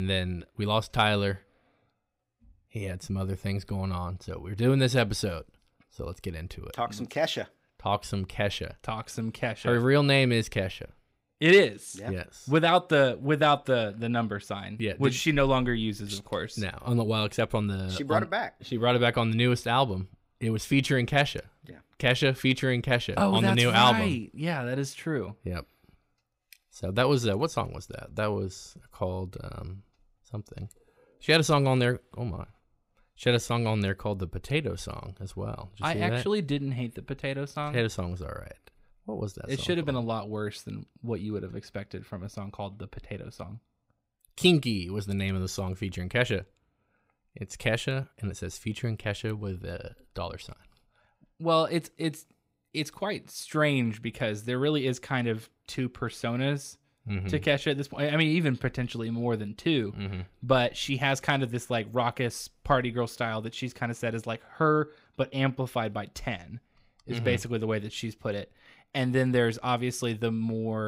then we lost tyler he had some other things going on so we're doing this episode so let's get into it talk mm-hmm. some kesha talk some kesha talk some kesha her real name is kesha it is yep. yes without the without the the number sign yeah, which the, she no longer uses of course now on the well except on the she brought on, it back she brought it back on the newest album it was featuring Kesha. Yeah, Kesha featuring Kesha oh, on the new right. album. Oh, that's right. Yeah, that is true. Yep. So that was uh, what song was that? That was called um, something. She had a song on there. Oh my! She had a song on there called the Potato Song as well. I that? actually didn't hate the Potato Song. Potato Song was alright. What was that? It song? It should about? have been a lot worse than what you would have expected from a song called the Potato Song. Kinky was the name of the song featuring Kesha it's Kesha and it says featuring Kesha with a dollar sign. Well, it's it's it's quite strange because there really is kind of two personas mm-hmm. to Kesha at this point. I mean even potentially more than two. Mm-hmm. But she has kind of this like raucous party girl style that she's kind of said is like her but amplified by 10 is mm-hmm. basically the way that she's put it. And then there's obviously the